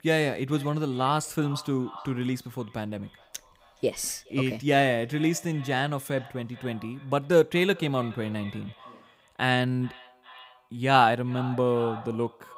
twenty. Oh, yeah, yeah. It was one of the last films to, to release before the pandemic. Yes. It, okay. Yeah, yeah. It released in Jan or Feb twenty twenty. But the trailer came out in twenty nineteen. Yeah. And yeah, I remember the look